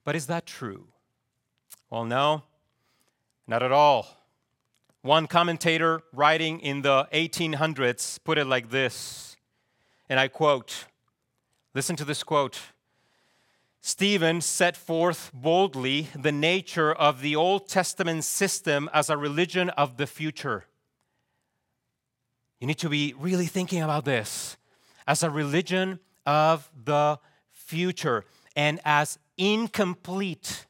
But is that true? Well, no, not at all. One commentator writing in the 1800s put it like this, and I quote, listen to this quote. Stephen set forth boldly the nature of the Old Testament system as a religion of the future. You need to be really thinking about this as a religion of the future and as incomplete